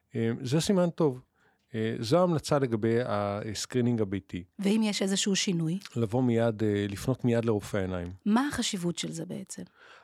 אה, זה סימן טוב. זו ההמלצה לגבי הסקרינינג הביתי. ואם יש איזשהו שינוי? לבוא מיד, לפנות מיד לרופא העיניים. מה החשיבות של זה בעצם?